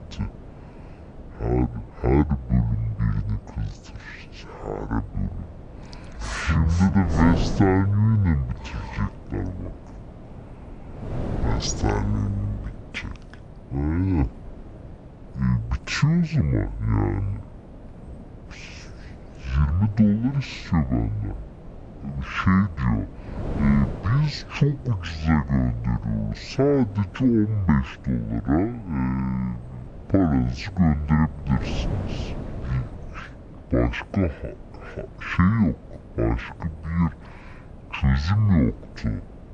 Her, her bölüm birini kızdıracağız. Her bölüm. Şimdi de Western Union bitirecekler bak. Mesleğinin önü bitecek. Aynen. E, Bitiyor o zaman yani. 20 dolar istiyor benden. Şey diyor. E, biz çok ucuza gönderiyoruz. Sadece 15 dolara e, paranızı gönderebilirsiniz. bir Başka ha, ha, şey yok. Başka bir çözüm yoktu.